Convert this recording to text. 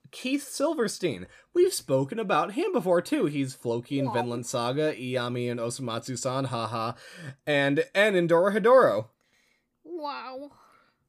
S- Keith Silverstein. We've spoken about him before too. He's Floki in wow. Vinland Saga, Iyami and osomatsu san haha, and and Indora Hidoro. Wow.